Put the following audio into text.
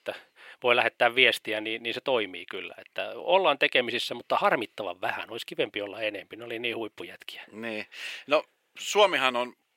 voi lähettää viestiä, niin, niin se toimii kyllä, että ollaan tekemisissä, mutta harmittavan vähän, olisi kivempi olla enemmän, ne oli niin huippujätkiä. Niin, no Suomihan on